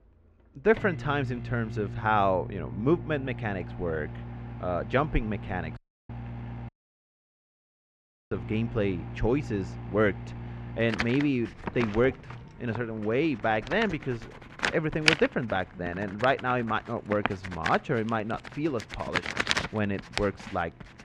different times in terms of how you know movement mechanics work uh, jumping mechanics worked of gameplay choices worked and maybe they worked in a certain way back then because everything was different back then and right now it might not work as much or it might not feel as polished when it works like